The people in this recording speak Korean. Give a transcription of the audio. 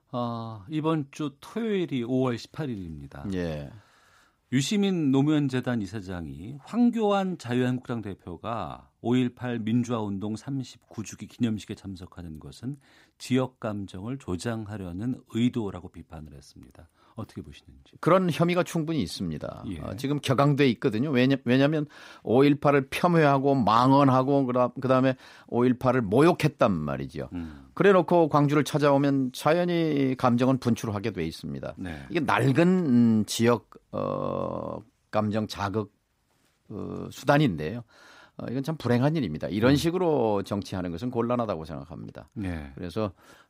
아, 어, 이번 주 토요일이 5월 18일입니다. 예. 유시민 노무현재단 이사장이 황교안 자유한국당 대표가 5.18 민주화운동 39주기 기념식에 참석하는 것은 지역감정을 조장하려는 의도라고 비판을 했습니다. 어떻게 보시는지 그런 혐의가 충분히 있습니다. 예. 어, 지금 격앙돼 있거든요. 왜냐 하면 5.18을 폄훼하고 망언하고 그 다음에 5.18을 모욕했단 말이죠. 음. 그래놓고 광주를 찾아오면 자연히 감정은 분출하게 돼 있습니다. 네. 이게 낡은 지역 어, 감정 자극 어, 수단인데요. 이건 참 불행한 일입니다. 이런 식으로 정치하는 것은 곤란하다고 생각합니다. 네. 그래서